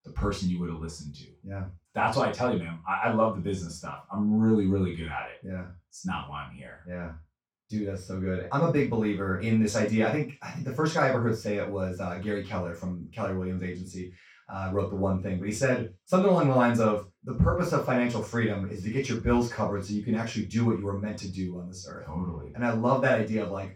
the person you would have listened to. Yeah. That's why I tell you, man, I, I love the business stuff. I'm really, really good at it. Yeah. It's not why I'm here. Yeah. Dude, that's so good. I'm a big believer in this idea. I think I think the first guy I ever heard say it was uh, Gary Keller from Keller Williams Agency, uh, wrote the one thing. But he said something along the lines of the purpose of financial freedom is to get your bills covered so you can actually do what you were meant to do on this earth. Totally. And I love that idea of like,